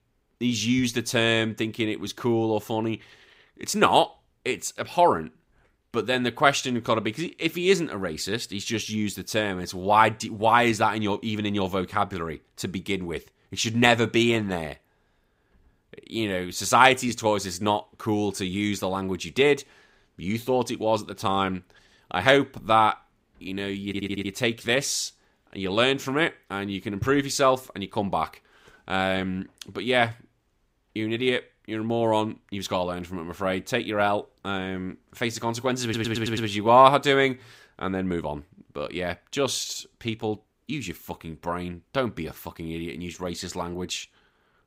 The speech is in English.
he's used the term thinking it was cool or funny it's not it's abhorrent but then the question could be because if he isn't a racist he's just used the term it's why why is that in your even in your vocabulary to begin with it should never be in there you know society's towards is not cool to use the language you did you thought it was at the time i hope that you know you take this and you learn from it and you can improve yourself and you come back um, but yeah you're an idiot you're a moron you've just got to learn from it i'm afraid take your L um, face the consequences, which you are doing, and then move on. but yeah, just people, use your fucking brain. don't be a fucking idiot and use racist language.